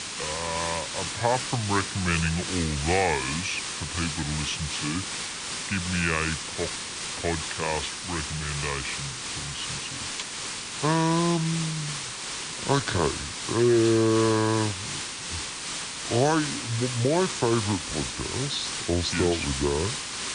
apart from recommending all those for people to listen to, give me a po- podcast recommendation to listen to. Um, okay. Uh, what the- I, my favorite podcast, I'll start yes. with that.